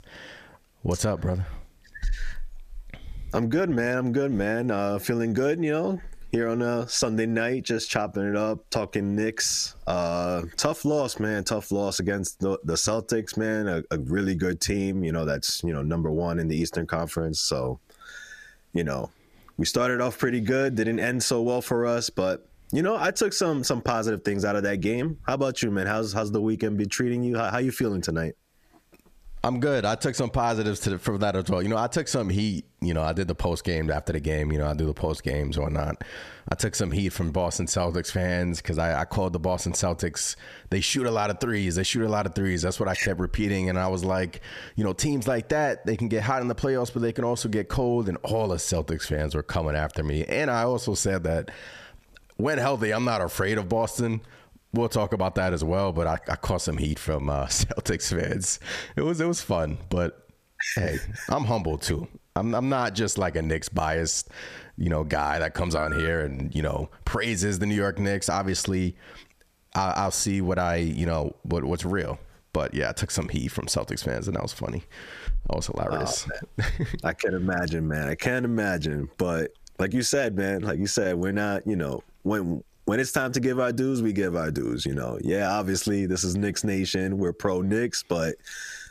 What's up, brother? I'm good, man. I'm good, man. Uh, feeling good, you know. Here on a Sunday night, just chopping it up, talking Knicks. Uh, tough loss, man. Tough loss against the the Celtics, man. A, a really good team, you know. That's you know number one in the Eastern Conference, so. You know, we started off pretty good. Didn't end so well for us, but you know, I took some some positive things out of that game. How about you, man? How's how's the weekend been treating you? How how you feeling tonight? I'm good. I took some positives to the, for that as well. You know, I took some heat. You know, I did the post game after the game. You know, I do the post games or not. I took some heat from Boston Celtics fans because I, I called the Boston Celtics. They shoot a lot of threes. They shoot a lot of threes. That's what I kept repeating, and I was like. You know, teams like that, they can get hot in the playoffs, but they can also get cold. And all the Celtics fans were coming after me. And I also said that when healthy, I'm not afraid of Boston. We'll talk about that as well. But I, I caught some heat from uh, Celtics fans. It was it was fun. But, hey, I'm humble, too. I'm, I'm not just like a Knicks biased, you know, guy that comes on here and, you know, praises the New York Knicks. Obviously, I, I'll see what I you know, what, what's real. But yeah, I took some heat from Celtics fans and that was funny. That was hilarious. Oh, I can't imagine, man. I can't imagine. But like you said, man, like you said, we're not, you know, when when it's time to give our dues, we give our dues. You know, yeah, obviously this is Knicks Nation. We're pro Knicks, but